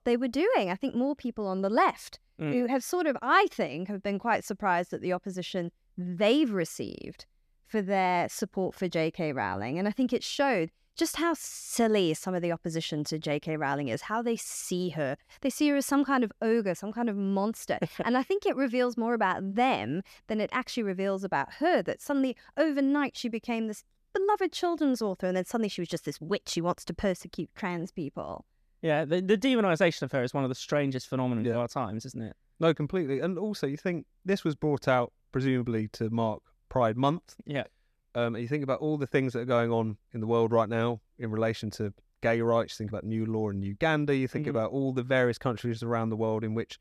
they were doing. I think more people on the left mm. who have sort of, I think, have been quite surprised at the opposition they've received for their support for JK Rowling. And I think it showed just how silly some of the opposition to J.K. Rowling is, how they see her. They see her as some kind of ogre, some kind of monster. and I think it reveals more about them than it actually reveals about her, that suddenly overnight she became this beloved children's author and then suddenly she was just this witch who wants to persecute trans people yeah the, the demonization affair is one of the strangest phenomena yeah. of our times isn't it no completely and also you think this was brought out presumably to mark pride month yeah um, you think about all the things that are going on in the world right now in relation to gay rights you think about new law in uganda you think mm-hmm. about all the various countries around the world in which